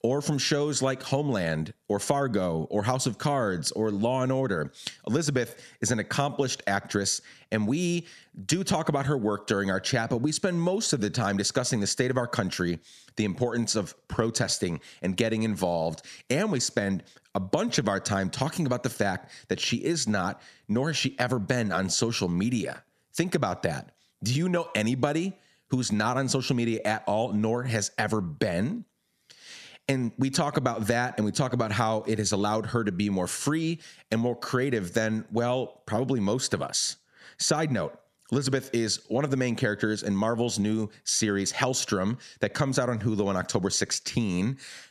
Or from shows like Homeland or Fargo or House of Cards or Law and Order. Elizabeth is an accomplished actress, and we do talk about her work during our chat, but we spend most of the time discussing the state of our country, the importance of protesting and getting involved. And we spend a bunch of our time talking about the fact that she is not, nor has she ever been, on social media. Think about that. Do you know anybody who's not on social media at all, nor has ever been? And we talk about that and we talk about how it has allowed her to be more free and more creative than, well, probably most of us. Side note Elizabeth is one of the main characters in Marvel's new series, Hellstrom, that comes out on Hulu on October 16.